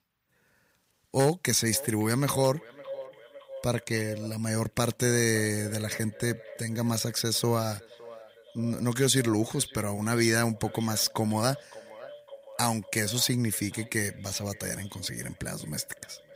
o que se distribuya mejor para que la mayor parte de, de la gente tenga más acceso a, no, no quiero decir lujos, pero a una vida un poco más cómoda, aunque eso signifique que vas a batallar en conseguir empleadas domésticas.